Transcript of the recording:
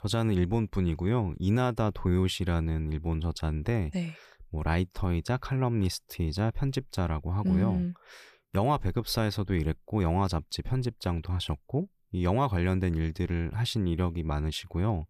일본 분이고요, 이나다 도요시라는 일본 저자인데 네. 뭐 라이터이자 칼럼니스트이자 편집자라고 하고요. 음... 영화 배급사에서도 일했고, 영화 잡지 편집장도 하셨고, 이 영화 관련된 일들을 하신 이력이 많으시고요.